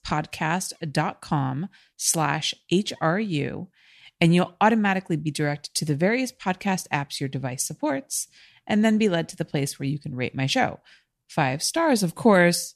slash H R U and you'll automatically be directed to the various podcast apps your device supports and then be led to the place where you can rate my show. Five stars, of course,